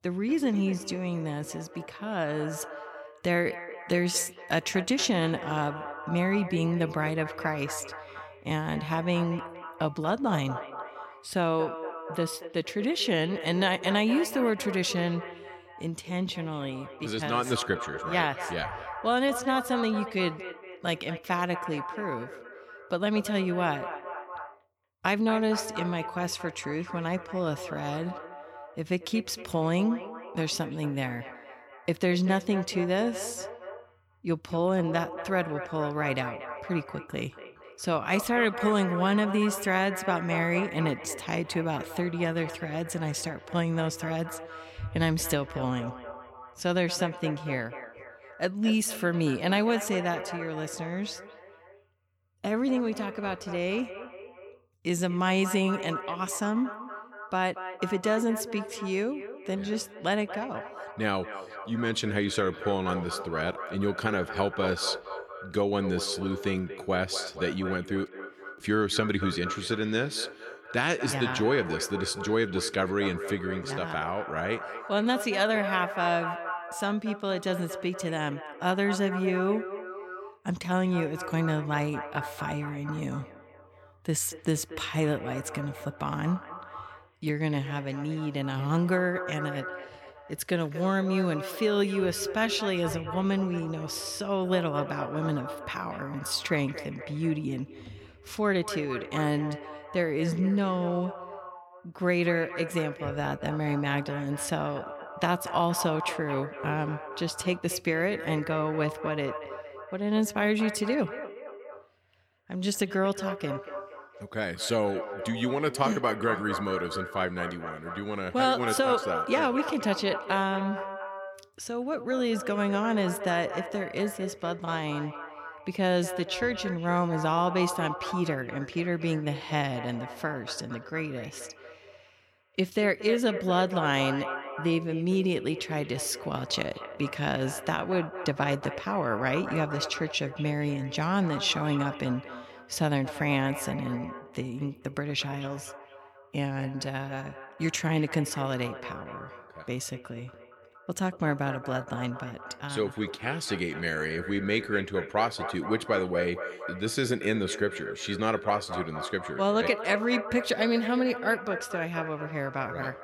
the reason he's doing this is because there there's a tradition of Mary being the bride of Christ and having a bloodline. So this the tradition and i and i use the word tradition intentionally because it's not in the scriptures right yes yeah well and it's not something you could like emphatically prove but let me tell you what i've noticed in my quest for truth when i pull a thread if it keeps pulling there's something there if there's nothing to this you'll pull and that thread will pull right out pretty quickly so, I started pulling one of these threads about Mary, and it's tied to about 30 other threads. And I start pulling those threads, and I'm still pulling. So, there's something here, at least for me. And I would say that to your listeners everything we talk about today is amazing and awesome. But if it doesn't speak to you, then yeah. just let it go. Now, you mentioned how you started pulling on this thread, and you'll kind of help us go on this sleuthing quest that you went through if you're somebody who's interested in this that is yeah. the joy of this the dis- joy of discovery and figuring yeah. stuff out right well and that's the other half of some people it doesn't speak to them others of you I'm telling you it's going to light a fire in you this this pilot light's gonna flip on you're gonna have a need and a hunger and a it's going to warm you and fill you especially as a woman we know so little about women of power and strength and beauty and fortitude and there is no greater example of that than mary magdalene so that's also true um, just take the spirit and go with what it what it inspires you to do i'm just a girl talking Okay. So do you want to talk about Gregory's motives in 591? Or do you want to, well, you want to so, touch that? Yeah, yeah, we can touch it. Um so what really is going on is that if there is this bloodline, because the church in Rome is all based on Peter and Peter being the head and the first and the greatest, if there is a bloodline, they've immediately tried to squelch it okay. because that would divide the power, right? You have this church of Mary and John that's showing up in Southern France and in the the British Isles, and uh, you're trying to consolidate power. Okay. Basically, we'll talk more about a bloodline. But uh, so if we castigate Mary, if we make her into a prostitute, which by the way, this isn't in the scriptures. She's not a prostitute in the scriptures. Well, right? look at every picture. I mean, how many art books do I have over here about right. her?